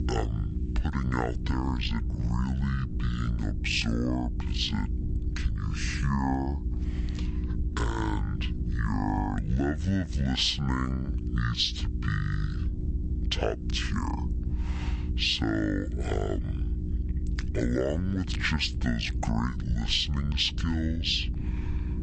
i'm putting out there is it really being absorbed is it can you hear and your level of listening needs to be top tier so um, along with just those great listening skills